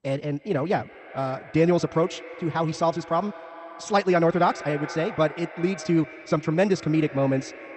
and and you know, yeah, uh, Daniel's approach to how he solves his problem slightly unorthodox, I would say, but it leads to. Some tremendous comedic moments.